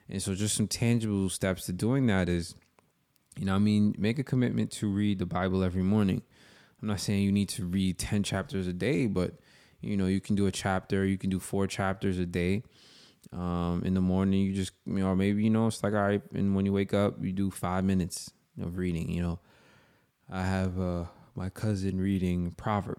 And so, just some tangible steps to doing that is you know, I mean, make a commitment to read the Bible every morning. I'm not saying you need to read 10 chapters a day, but you know, you can do a chapter, you can do four chapters a day um in the morning you just you know maybe you know it's like i right, and when you wake up you do 5 minutes of reading you know i have uh my cousin reading